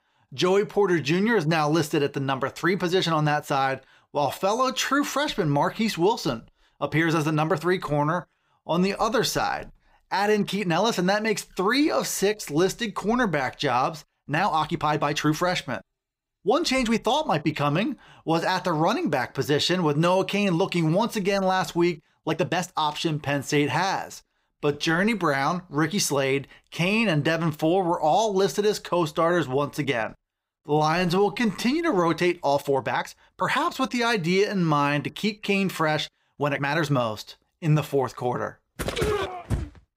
Joey Porter Jr. is now listed at the number three position on that side, while fellow true freshman Marquise Wilson appears as the number three corner on the other side. Add in Keaton Ellis, and that makes three of six listed cornerback jobs now occupied by true freshmen. One change we thought might be coming was at the running back position, with Noah Kane looking once again last week like the best option Penn State has. But Journey Brown, Ricky Slade, Kane, and Devin Full were all listed as co starters once again. The Lions will continue to rotate all four backs, perhaps with the idea in mind to keep Kane fresh when it matters most in the fourth quarter